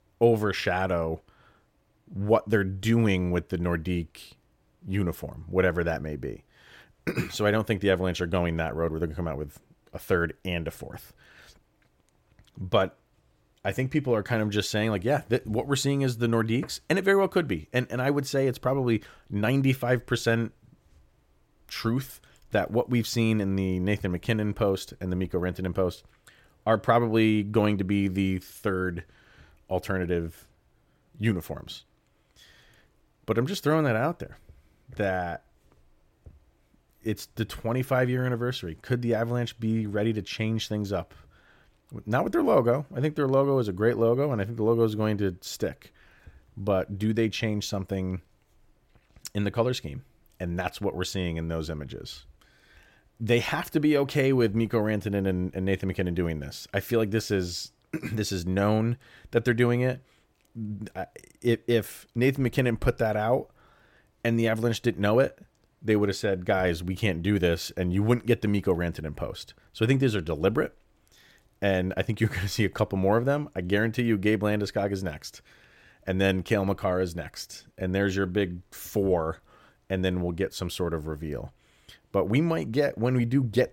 overshadow what they're doing with the Nordique uniform, whatever that may be. so I don't think the Avalanche are going that road where they're going to come out with a third and a fourth. But. I think people are kind of just saying, like, yeah, th- what we're seeing is the Nordiques, and it very well could be. And, and I would say it's probably 95% truth that what we've seen in the Nathan McKinnon post and the Miko Renton post are probably going to be the third alternative uniforms. But I'm just throwing that out there that it's the 25 year anniversary. Could the Avalanche be ready to change things up? Not with their logo. I think their logo is a great logo, and I think the logo is going to stick. But do they change something in the color scheme? And that's what we're seeing in those images. They have to be okay with Miko Rantanen and Nathan McKinnon doing this. I feel like this is this is known that they're doing it. If Nathan McKinnon put that out and the Avalanche didn't know it, they would have said, "Guys, we can't do this," and you wouldn't get the Miko Rantanen post. So I think these are deliberate. And I think you're going to see a couple more of them. I guarantee you, Gabe Landeskog is next, and then Kale McCarr is next, and there's your big four, and then we'll get some sort of reveal. But we might get when we do get